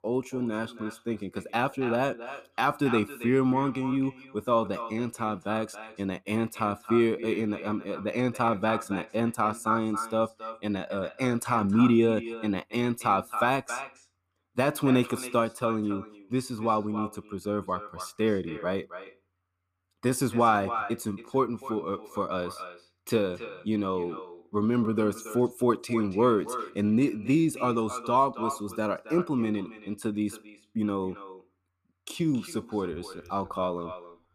ultra-nationalist thinking because after that after they fear mongering you with all the anti-vax and the anti-fear and the, um, the anti-vax and the anti-science stuff and the uh, anti-media and the anti-facts that's when they could start telling you this is why we need to preserve our posterity, right? This is why it's important for for us to, you know, remember there's four, 14 words and th- these are those dog whistles that are implemented into these, you know, Q supporters, I'll call them,